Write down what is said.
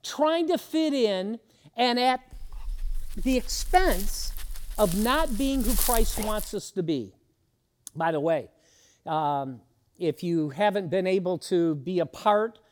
trying to fit in and at the expense of not being who Christ wants us to be. By the way, um, if you haven't been able to be a part